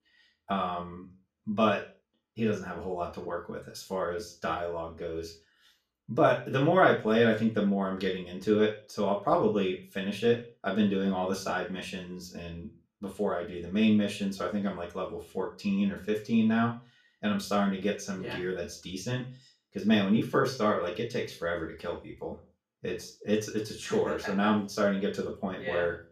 um, but he doesn't have a whole lot to work with as far as dialogue goes but the more i play it i think the more i'm getting into it so i'll probably finish it i've been doing all the side missions and before i do the main mission so i think i'm like level 14 or 15 now and i'm starting to get some yeah. gear that's decent because man when you first start like it takes forever to kill people it's it's it's a chore so now i'm starting to get to the point yeah. where